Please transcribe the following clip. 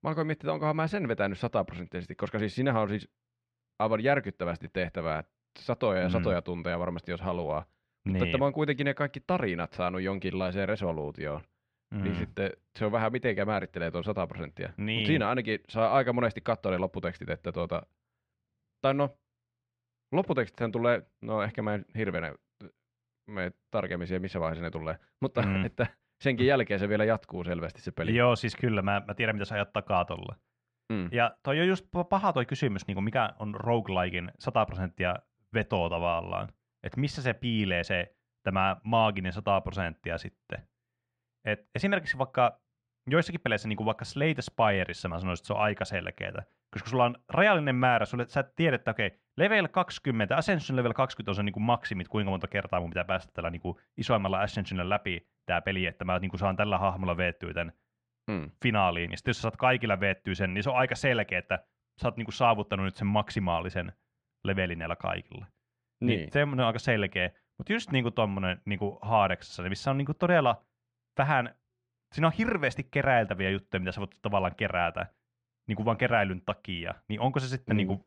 mä alkoin miettimään, onkohan mä sen vetänyt sataprosenttisesti, koska siis sinähän on siis aivan järkyttävästi tehtävää. Satoja ja mm. satoja tunteja varmasti, jos haluaa. Niin. Mutta että mä oon kuitenkin ne kaikki tarinat saanut jonkinlaiseen resoluutioon, mm. niin sitten se on vähän mitenkään määrittelee tuon sata prosenttia. siinä ainakin saa aika monesti katsoa ne lopputekstit, että tuota... Tai no, sen tulee, no ehkä mä en hirveänä mä en tarkemmin siihen, missä vaiheessa ne tulee, mutta mm. että senkin jälkeen se vielä jatkuu selvästi se peli. Joo, siis kyllä, mä, mä tiedän mitä sä ajattakaa tolle. Mm. Ja toi on just paha toi kysymys, niin kuin mikä on rooklaikin 100 prosenttia vetoa tavallaan, että missä se piilee se tämä maaginen 100 prosenttia sitten. Et esimerkiksi vaikka joissakin peleissä, niin kuin vaikka Slate Aspireissa mä sanoisin, että se on aika selkeetä, koska sulla on rajallinen määrä, sä tiedät, että okei, level 20, Ascension level 20 on se niin kuin maksimit, kuinka monta kertaa mun pitää päästä tällä niin kuin isoimmalla Ascensionilla läpi tämä peli, että mä niin kuin saan tällä hahmolla tämän. Hmm. ja sitten jos sä saat kaikilla veettyä sen, niin se on aika selkeä, että sä oot niinku saavuttanut nyt sen maksimaalisen levelin näillä kaikilla. Niin. niin on aika selkeä, mutta just niinku tuommoinen niinku haadeksassa, missä on niinku todella vähän, siinä on hirveästi keräiltäviä juttuja, mitä sä voit tavallaan kerätä, niinku vaan keräilyn takia, niin onko se sitten, hmm. niinku,